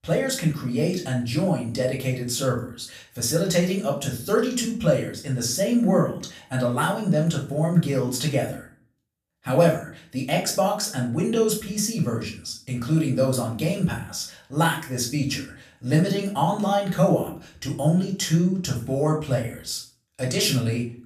players can create and join dedicated servers, facilitating up to 32 players in the same world and allowing them to form guilds together. However, the Xbox and Windows PC versions, including those on Game Pass, lack this feature, limiting online co-op to only 2 to 4 players. Additionally,